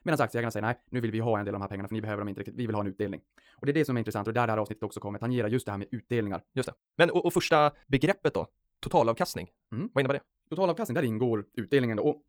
Medan aktieägarna säger nej, nu vill vi ha en del av de här pengarna för ni behöver dem inte riktigt, vi vill ha en utdelning. Och det är det som är intressant och där det här avsnittet också kommer tangera just det här med utdelningar. Just det. Men och, och första begreppet då, totalavkastning, mm. vad innebär det? Totalavkastning, där ingår utdelningen då och